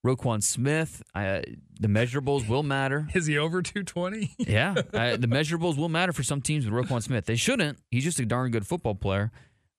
Roquan Smith, uh, the measurables will matter. Is he over 220? yeah, I, the measurables will matter for some teams with Roquan Smith. They shouldn't. He's just a darn good football player. Uh,